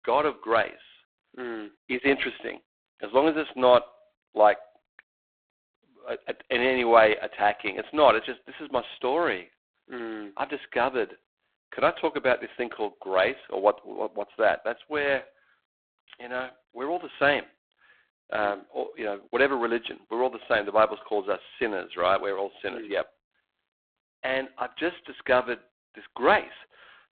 god of grace mm. is interesting as long as it's not like in any way attacking it's not it's just this is my story mm. i've discovered could I talk about this thing called grace or what, what what's that? That's where you know we're all the same um, mm. or, you know whatever religion, we're all the same. the Bible calls us sinners right? We're all sinners mm. yep. And I've just discovered this grace.